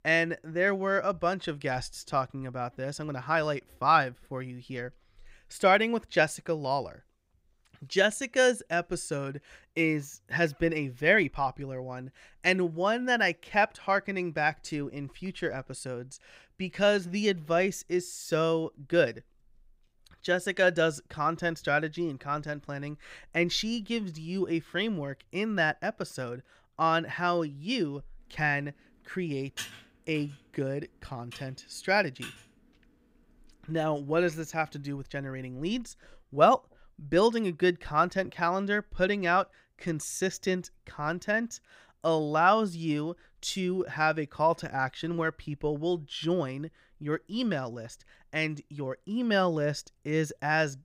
And there were a bunch of guests talking about this. I'm going to highlight 5 for you here. Starting with Jessica Lawler. Jessica's episode is has been a very popular one and one that I kept harkening back to in future episodes because the advice is so good. Jessica does content strategy and content planning and she gives you a framework in that episode on how you can create a good content strategy. Now, what does this have to do with generating leads? Well, building a good content calendar, putting out consistent content allows you to have a call to action where people will join your email list and your email list is as